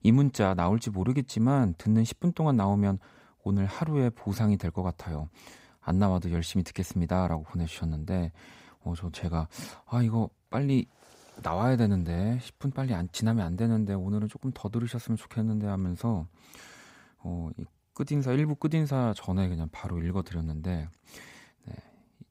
이 문자 나올지 모르겠지만 듣는 10분 동안 나오면 오늘 하루의 보상이 될것 같아요. 안 나와도 열심히 듣겠습니다라고 보내 주셨는데 어저 제가 아 이거 빨리 나와야 되는데, 10분 빨리 안, 지나면 안 되는데, 오늘은 조금 더 들으셨으면 좋겠는데 하면서, 어이 끝인사, 일부 끝인사 전에 그냥 바로 읽어드렸는데, 네,